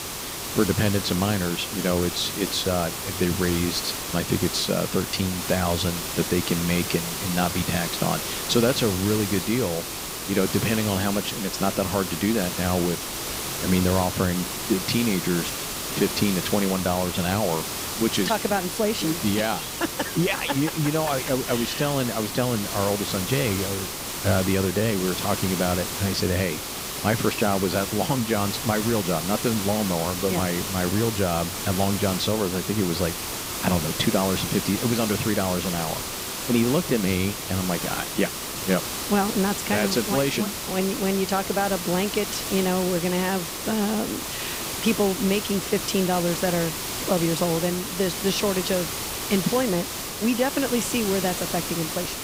for dependents and minors, you know, it's it's uh, they raised. I think it's uh, thirteen thousand that they can make and, and not be taxed on. So that's a really good deal, you know. Depending on how much, and it's not that hard to do that now. With, I mean, they're offering the teenagers fifteen to twenty one dollars an hour. Which is, talk about inflation. Yeah, yeah. You, you know, I, I I was telling I was telling our oldest son Jay I was, uh, the other day. We were talking about it, and I said, "Hey, my first job was at Long John's. My real job, not the lawnmower, but yeah. my my real job at Long John Silver's. I think it was like I don't know, two dollars fifty. It was under three dollars an hour." And he looked at me, and I'm like, ah, "Yeah, yeah." Well, and that's kind that's of inflation when, when when you talk about a blanket. You know, we're going to have um, people making fifteen dollars that are twelve years old and this the shortage of employment, we definitely see where that's affecting inflation.